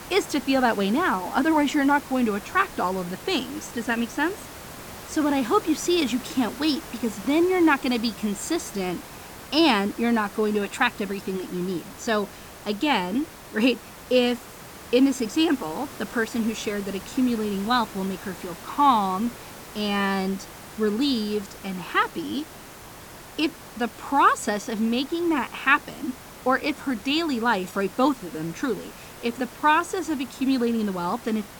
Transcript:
is to feel that way now. Otherwise, you're not going to attract all of the things. Does that make sense? So, what I hope you see is you can't wait because then you're not going to be consistent and you're not going to attract everything that you need. So, again, right, if in this example, the person who shared that accumulating wealth will make her feel calm and relieved and happy, if the process of making that happen, or if her daily life, right, both of them truly, if the process of accumulating the wealth and if